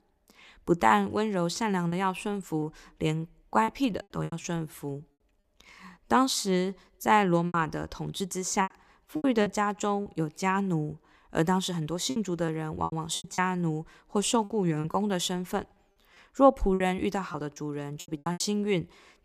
？不但温柔善良的要顺服，连乖僻的都要顺服。当时在罗马的统治之下，富裕的家中有家奴，而当时很多信主的人往往是家奴或受雇员工的身份。若仆人遇到好的主人，就比较幸运